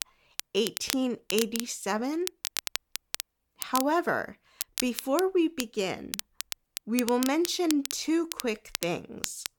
however before we begin we will mention two quick things